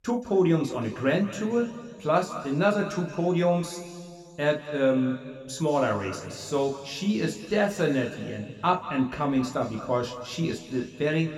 two podiums on a grand tour, plus another two podiums at um, smaller races so she is definitely an up and coming star because she is very